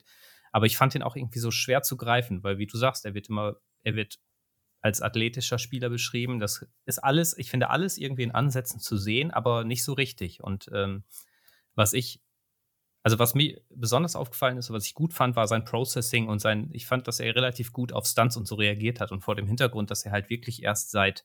Aber ich fand ihn auch irgendwie so schwer zu greifen, weil wie du sagst, er wird immer, er wird als athletischer Spieler beschrieben. Das ist alles, ich finde alles irgendwie in Ansätzen zu sehen, aber nicht so richtig. Und ähm, was ich, also was mir besonders aufgefallen ist und was ich gut fand, war sein Processing und sein. Ich fand, dass er relativ gut auf Stunts und so reagiert hat und vor dem Hintergrund, dass er halt wirklich erst seit,